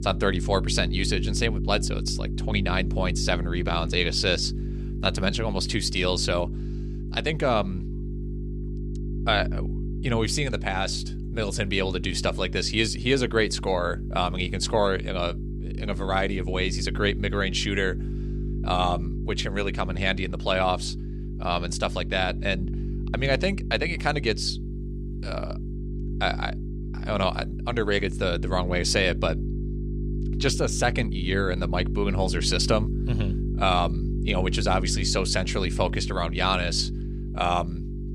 on thirty four percent usage, and same with Bledsoe. It's like twenty nine points, seven rebounds, eight assists. Not to mention almost two steals. So I think, um, uh, you know, we've seen in the past. Middleton be able to do stuff like this. He is he is a great scorer, um, and he can score in a in a variety of ways. He's a great mid-range shooter, um, which can really come in handy in the playoffs um, and stuff like that. And I mean, I think I think it kind of gets uh, I, I I don't know underrated the the wrong way to say it, but just a second year in the Mike Buggenhols system system, mm-hmm. um, you know, which is obviously so centrally focused around Giannis, um,